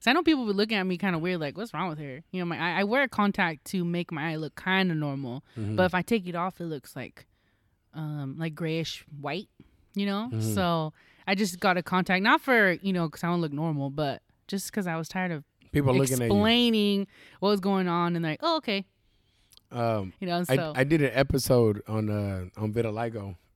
I know people were looking at me kind of weird like what's wrong with her? you know my I, I wear a contact to make my eye look kind of normal mm-hmm. but if I take it off it looks like um like grayish white you know mm-hmm. so I just got a contact not for you know because I don't look normal but just because I was tired of people looking at explaining what was going on and they're like oh, okay um, you know so. I, I did an episode on uh on Vitiligo